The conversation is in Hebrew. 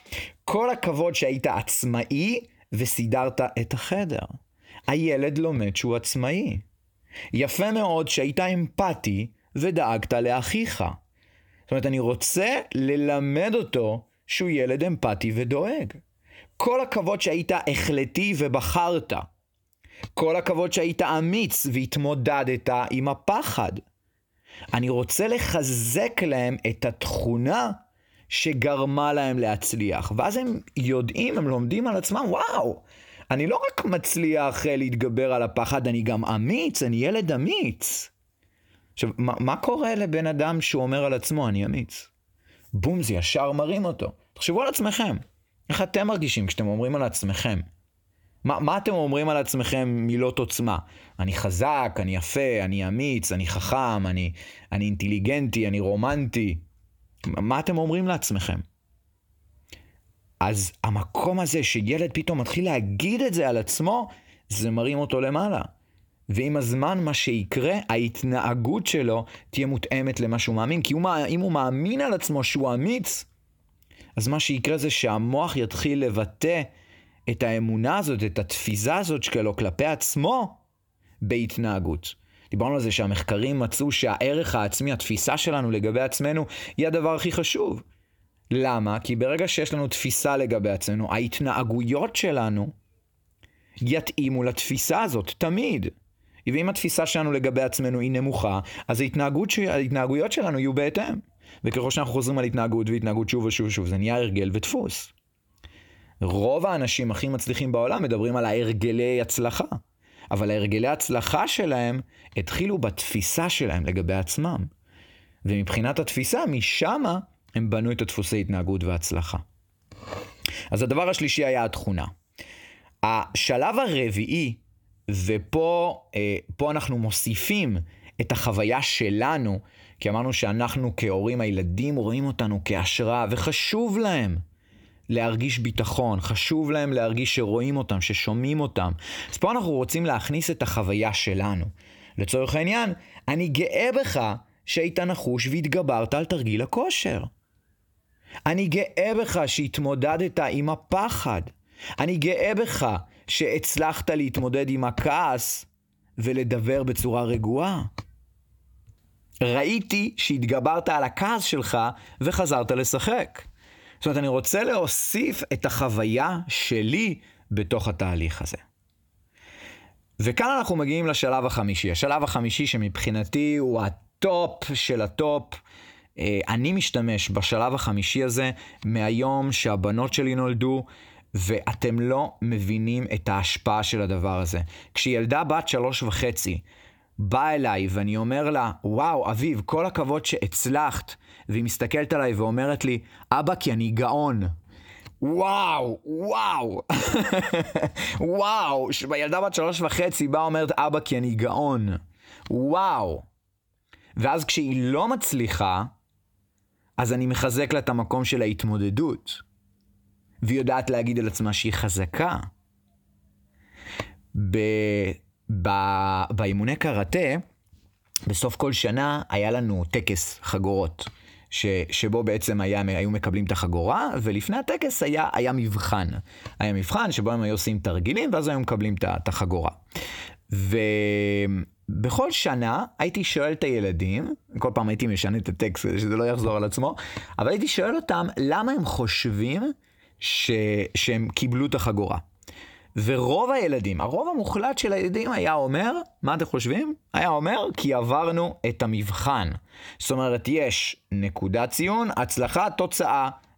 כל הכבוד שהיית עצמאי וסידרת את החדר. הילד לומד שהוא עצמאי. יפה מאוד שהיית אמפתי ודאגת לאחיך. זאת אומרת, אני רוצה ללמד אותו שהוא ילד אמפתי ודואג. כל הכבוד שהיית החלטי ובחרת. כל הכבוד שהיית אמיץ והתמודדת עם הפחד. אני רוצה לחזק להם את התכונה שגרמה להם להצליח. ואז הם יודעים, הם לומדים על עצמם, וואו, אני לא רק מצליח להתגבר על הפחד, אני גם אמיץ, אני ילד אמיץ. עכשיו, מה קורה לבן אדם שהוא אומר על עצמו, אני אמיץ? בום, זה ישר מרים אותו. תחשבו על עצמכם. איך אתם מרגישים כשאתם אומרים על עצמכם? מה, מה אתם אומרים על עצמכם מילות עוצמה? אני חזק, אני יפה, אני אמיץ, אני חכם, אני, אני אינטליגנטי, אני רומנטי. מה אתם אומרים לעצמכם? אז המקום הזה שילד פתאום מתחיל להגיד את זה על עצמו, זה מרים אותו למעלה. ועם הזמן מה שיקרה, ההתנהגות שלו תהיה מותאמת למה שהוא מאמין, כי הוא, אם הוא מאמין על עצמו שהוא אמיץ, אז מה שיקרה זה שהמוח יתחיל לבטא את האמונה הזאת, את התפיזה הזאת שלא כלפי עצמו, בהתנהגות. דיברנו על זה שהמחקרים מצאו שהערך העצמי, התפיסה שלנו לגבי עצמנו, היא הדבר הכי חשוב. למה? כי ברגע שיש לנו תפיסה לגבי עצמנו, ההתנהגויות שלנו יתאימו לתפיסה הזאת תמיד. ואם התפיסה שלנו לגבי עצמנו היא נמוכה, אז ההתנהגות, ההתנהגויות שלנו יהיו בהתאם. וככל שאנחנו חוזרים על התנהגות והתנהגות שוב ושוב ושוב, זה נהיה הרגל ודפוס. רוב האנשים הכי מצליחים בעולם מדברים על ההרגלי הצלחה. אבל ההרגלי הצלחה שלהם התחילו בתפיסה שלהם לגבי עצמם. ומבחינת התפיסה, משם הם בנו את הדפוסי התנהגות והצלחה. אז הדבר השלישי היה התכונה. השלב הרביעי, ופה פה אנחנו מוסיפים את החוויה שלנו, כי אמרנו שאנחנו כהורים, הילדים רואים אותנו כהשראה, וחשוב להם להרגיש ביטחון, חשוב להם להרגיש שרואים אותם, ששומעים אותם. אז פה אנחנו רוצים להכניס את החוויה שלנו. לצורך העניין, אני גאה בך שהיית נחוש והתגברת על תרגיל הכושר. אני גאה בך שהתמודדת עם הפחד. אני גאה בך שהצלחת להתמודד עם הכעס ולדבר בצורה רגועה. ראיתי שהתגברת על הכעס שלך וחזרת לשחק. זאת אומרת, אני רוצה להוסיף את החוויה שלי בתוך התהליך הזה. וכאן אנחנו מגיעים לשלב החמישי. השלב החמישי שמבחינתי הוא הטופ של הטופ. אני משתמש בשלב החמישי הזה מהיום שהבנות שלי נולדו. ואתם לא מבינים את ההשפעה של הדבר הזה. כשילדה בת שלוש וחצי באה אליי ואני אומר לה, וואו, אביב, כל הכבוד שהצלחת, והיא מסתכלת עליי ואומרת לי, אבא, כי אני גאון. וואו, וואו, וואו וילדה בת שלוש וחצי באה ואומרת, אבא, כי אני גאון. וואו. ואז כשהיא לא מצליחה, אז אני מחזק לה את המקום של ההתמודדות. והיא יודעת להגיד על עצמה שהיא חזקה. באימוני ב- ב- קראטה, בסוף כל שנה היה לנו טקס חגורות, ש- שבו בעצם היה, היו מקבלים את החגורה, ולפני הטקס היה, היה מבחן. היה מבחן שבו הם היו עושים תרגילים, ואז היו מקבלים את, את החגורה. ובכל שנה הייתי שואל את הילדים, כל פעם הייתי משנה את הטקסט, שזה לא יחזור על עצמו, אבל הייתי שואל אותם, למה הם חושבים ש... שהם קיבלו את החגורה. ורוב הילדים, הרוב המוחלט של הילדים היה אומר, מה אתם חושבים? היה אומר, כי עברנו את המבחן. זאת אומרת, יש נקודה ציון, הצלחה, תוצאה,